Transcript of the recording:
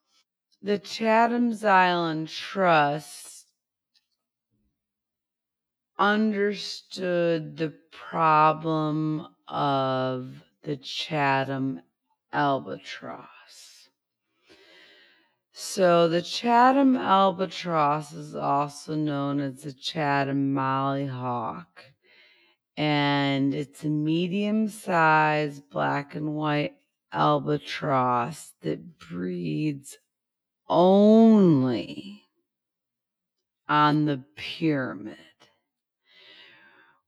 The Chatham Island Trust understood the problem of the Chatham albatross. So the Chatham albatross is also known as the Chatham Mollyhawk, and it's a medium sized black and white albatross that breeds only on the pyramid